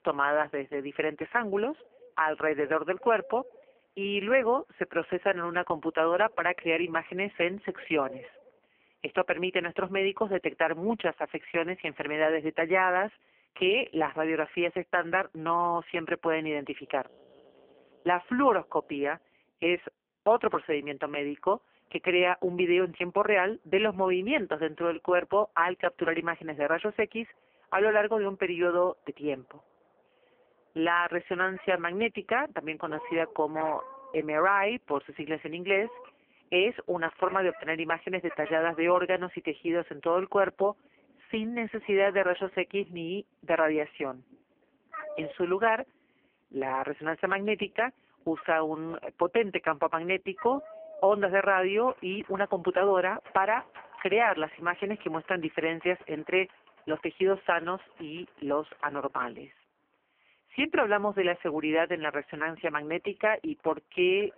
tomadas desde diferentes ángulos alrededor del cuerpo y luego se procesan en una computadora para crear imágenes en secciones. Esto permite a nuestros médicos detectar muchas afecciones y enfermedades detalladas que las radiografías estándar no siempre pueden identificar. La fluoroscopía es otro procedimiento médico que crea un video en tiempo real de los movimientos dentro del cuerpo al capturar imágenes de rayos X a lo largo de un periodo de tiempo. La resonancia magnética, también conocida como MRI por sus siglas en inglés, es una forma de obtener imágenes detalladas de órganos y tejidos en todo el cuerpo sin necesidad de rayos X ni de radiación. En su lugar, la resonancia magnética usa un potente campo magnético, ondas de radio y una computadora para crear las imágenes que muestran diferencias entre los tejidos sanos y los anormales. Siempre hablamos de la seguridad en la resonancia magnética y por qué